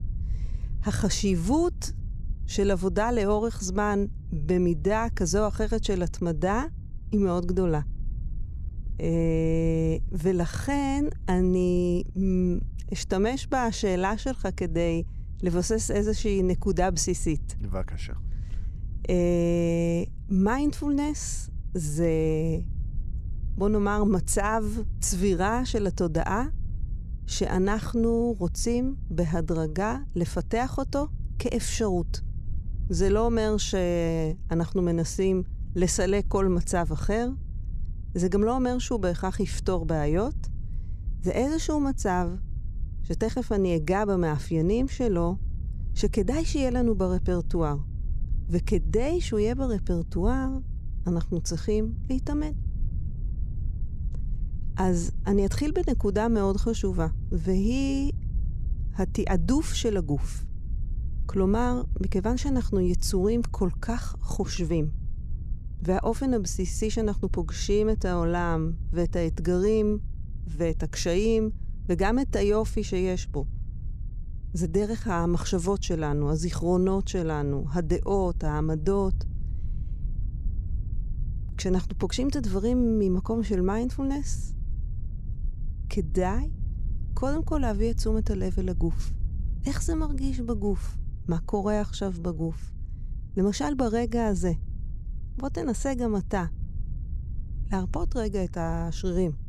החשיבות של עבודה לאורך זמן, במידה כזו או אחרת של התמדה, היא מאוד גדולה. ולכן אני אשתמש בשאלה שלך כדי לבסס איזושהי נקודה בסיסית. בבקשה. מיינדפולנס זה... בוא נאמר, מצב צבירה של התודעה שאנחנו רוצים בהדרגה לפתח אותו כאפשרות. זה לא אומר שאנחנו מנסים לסלק כל מצב אחר, זה גם לא אומר שהוא בהכרח יפתור בעיות, זה איזשהו מצב, שתכף אני אגע במאפיינים שלו, שכדאי שיהיה לנו ברפרטואר. וכדי שהוא יהיה ברפרטואר, אנחנו צריכים להתאמן. אז אני אתחיל בנקודה מאוד חשובה, והיא התעדוף של הגוף. כלומר, מכיוון שאנחנו יצורים כל כך חושבים, והאופן הבסיסי שאנחנו פוגשים את העולם, ואת האתגרים, ואת הקשיים, וגם את היופי שיש בו, זה דרך המחשבות שלנו, הזיכרונות שלנו, הדעות, העמדות. כשאנחנו פוגשים את הדברים ממקום של מיינדפולנס, כדאי קודם כל להביא את תשומת הלב אל הגוף. איך זה מרגיש בגוף? מה קורה עכשיו בגוף? למשל ברגע הזה, בוא תנסה גם אתה, להרפות רגע את השרירים,